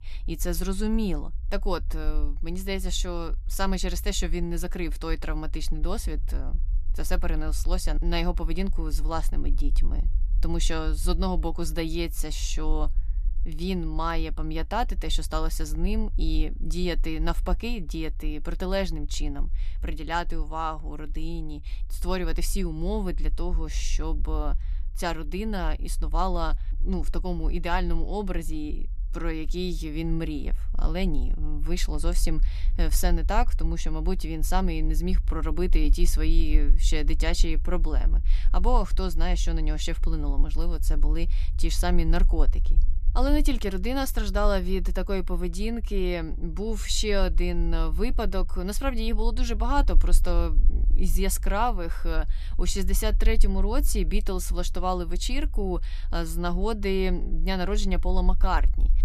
і це зрозуміло. Так от, мені здається, що саме через те, що він не закрив той травматичний досвід, це все перенеслося на його поведінку з власними дітьми, тому що з одного боку здається, що він має пам'ятати те, що сталося з ним, і діяти навпаки, діяти протилежним чином, приділяти увагу родині, створювати всі умови для того, щоб ця родина існувала ну, в такому ідеальному образі. Про який він мріяв, але ні, вийшло зовсім все не так, тому що, мабуть, він сам і не зміг проробити ті свої ще дитячі проблеми. Або хто знає, що на нього ще вплинуло. Можливо, це були ті ж самі наркотики. Але не тільки родина страждала від такої поведінки. Був ще один випадок. Насправді їх було дуже багато. Просто з яскравих у 63-му році Бітлз влаштували вечірку з нагоди дня народження Пола Маккартні.